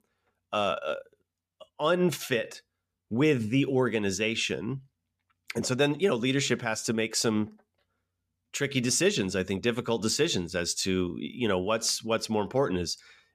uh, unfit with the organization. And so then, you know, leadership has to make some tricky decisions, I think, difficult decisions as to, you know, what's what's more important is,